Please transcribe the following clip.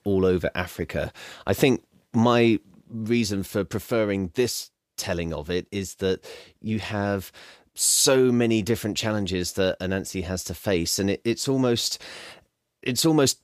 all over Africa. I think my reason for preferring this telling of it is that you have so many different challenges that Anansi has to face, and it, it's almost. It's almost